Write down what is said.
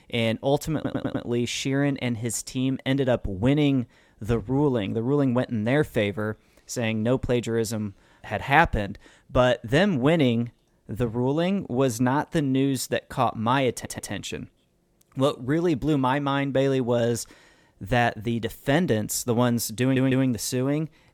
and ultimately Sheeran and his team ended up winning the ruling. The ruling went in their favor, saying no plagiarism had happened, but them winning the ruling was not the news that caught my attention. What really blew my mind, Bailey, was that the defendants, the ones doing the suing,